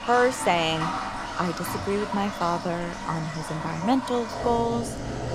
her saying, I disagree with my father on his environmental goals,